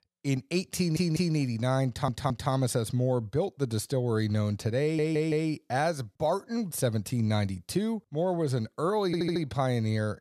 In 1889, Thomas S. Moore built the distillery known today as Barton, 1792. Moore was an early pioneer